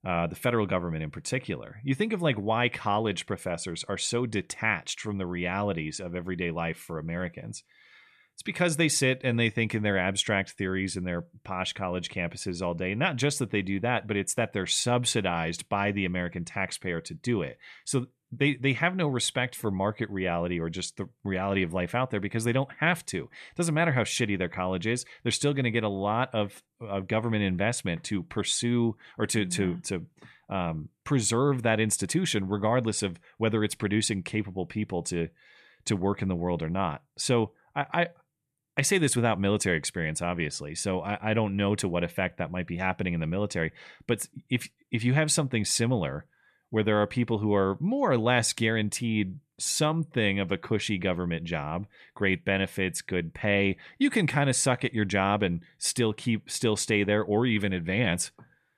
uh, the federal government in particular. You think of like why college professors are so detached from the realities of everyday life for Americans. It's because they sit and they think in their abstract theories in their posh college campuses all day. Not just that they do that, but it's that they're subsidized by the American taxpayer to do it. So they, they have no respect for market reality or just the reality of life out there because they don't have to. It Doesn't matter how shitty their college is, they're still going to get a lot of, of government investment to pursue or to yeah. to, to um, preserve that institution, regardless of whether it's producing capable people to to work in the world or not. So I. I I say this without military experience, obviously. So I, I don't know to what effect that might be happening in the military. But if if you have something similar where there are people who are more or less guaranteed something of a cushy government job, great benefits, good pay, you can kind of suck at your job and still keep still stay there or even advance.